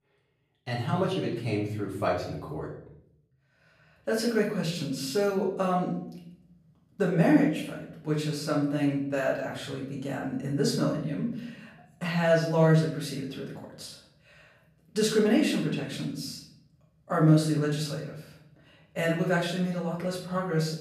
and how much of it came through fights in the court? That's a great question. So, um, the marriage fight, which is something that actually began in this millennium. Has largely proceeded through the courts. Discrimination protections are mostly legislative, and we've actually made a lot less progress